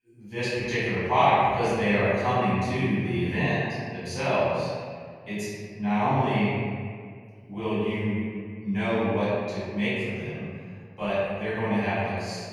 this particular product, because they are coming to the event themselves, it's not only will you know what to make for them, but they're going to have like